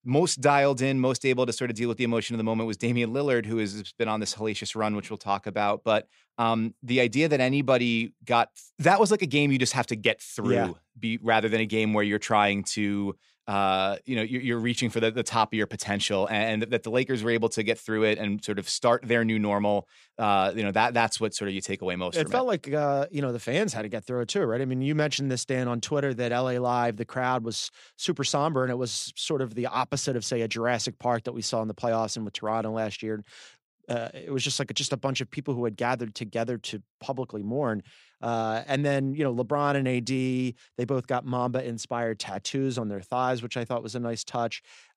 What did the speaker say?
most dialed in, most able to sort of deal with the emotion of the moment, was Damian Lillard, who has been on this hellacious run, which we'll talk about. But. Um, the idea that anybody got, th- that was like a game you just have to get through yeah. be, rather than a game where you're trying to, uh, you know, you're, you're reaching for the, the top of your potential and, and that the Lakers were able to get through it and sort of start their new normal. Uh, you know, that, that's what sort of you take away most. It from felt it. like, uh, you know, the fans had to get through it too, right? I mean, you mentioned this Dan on Twitter that LA live, the crowd was super somber and it was sort of the opposite of say a Jurassic park that we saw in the playoffs and with Toronto last year. Uh, it was just like a, just a bunch of people who had gathered together to publicly mourn, uh, and then you know LeBron and AD they both got Mamba inspired tattoos on their thighs, which I thought was a nice touch,